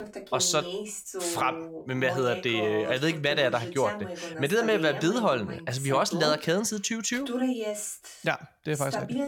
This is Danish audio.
og så frem, men hvad hedder det? Og jeg ved ikke, hvad det er, der har gjort det. Men det der med at være vedholdende. Altså, vi har også lavet kæden siden 2020. Ja, det er faktisk rigtigt.